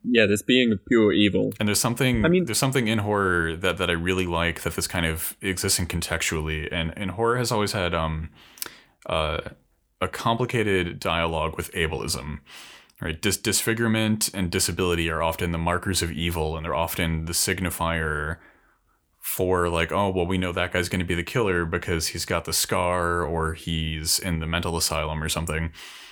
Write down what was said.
Yeah, this being of pure evil. And there's something. I mean, there's something in horror that that I really like that this kind of exists in contextually. And and horror has always had um, uh, a complicated dialogue with ableism. Right, Dis- disfigurement and disability are often the markers of evil, and they're often the signifier. For, like, oh, well, we know that guy's going to be the killer because he's got the scar or he's in the mental asylum or something.